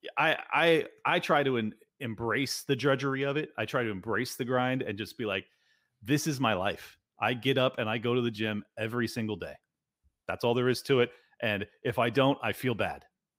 I I I try to en- embrace the drudgery of it. I try to embrace the grind and just be like this is my life. I get up and I go to the gym every single day. That's all there is to it and if I don't I feel bad.